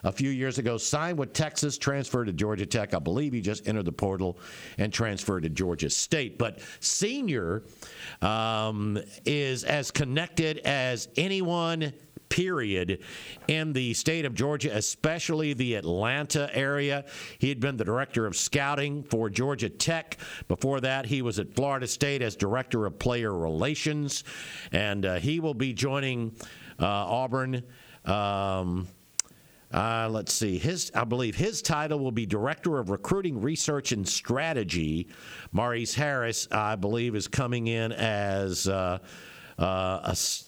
a few years ago signed with texas transferred to georgia tech i believe he just entered the portal and transferred to georgia state but senior um, is as connected as anyone period in the state of georgia especially the atlanta area he had been the director of scouting for georgia tech before that he was at florida state as director of player relations and uh, he will be joining uh, auburn um, uh, let's see his, i believe his title will be director of recruiting research and strategy maurice harris i believe is coming in as uh, uh, a,